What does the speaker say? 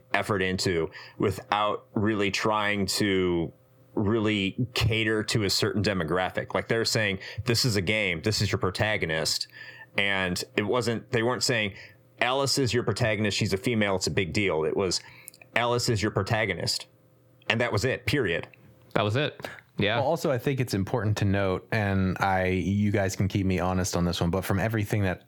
effort into without really trying to really cater to a certain demographic like they're saying this is a game this is your protagonist and it wasn't they weren't saying alice is your protagonist she's a female it's a big deal it was alice is your protagonist and that was it period that was it yeah well, also i think it's important to note and i you guys can keep me honest on this one but from everything that